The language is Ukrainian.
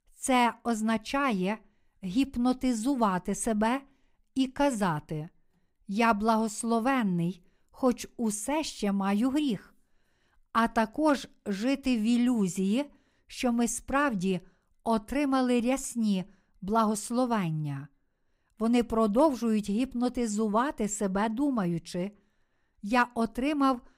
Це означає гіпнотизувати себе і казати, Я благословенний, хоч усе ще маю гріх, а також жити в ілюзії, що ми справді отримали рясні благословення. Вони продовжують гіпнотизувати себе, думаючи, Я отримав